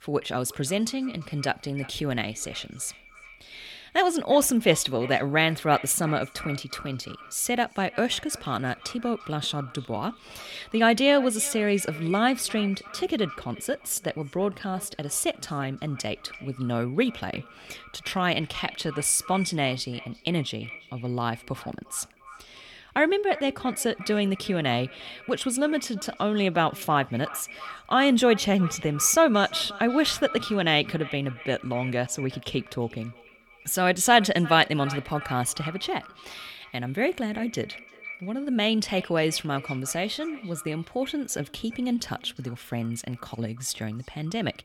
for which i was presenting and conducting the q&a sessions that was an awesome festival that ran throughout the summer of 2020, set up by Oshka's partner Thibaut Blanchard-Dubois. The idea was a series of live-streamed, ticketed concerts that were broadcast at a set time and date with no replay to try and capture the spontaneity and energy of a live performance. I remember at their concert doing the Q&A, which was limited to only about five minutes. I enjoyed chatting to them so much, I wish that the Q&A could have been a bit longer so we could keep talking. So, I decided to invite them onto the podcast to have a chat, and I'm very glad I did. One of the main takeaways from our conversation was the importance of keeping in touch with your friends and colleagues during the pandemic,